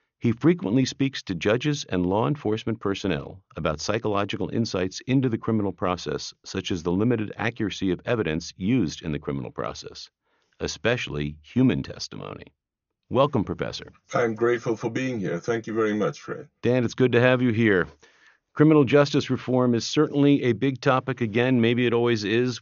He frequently speaks to judges and law enforcement personnel about psychological insights into the criminal process, such as the limited accuracy of evidence used in the criminal process, especially human testimony. Welcome, Professor. I'm grateful for being here. Thank you very much, Fred. Dan, it's good to have you here. Criminal justice reform is certainly a big topic again. Maybe it always is,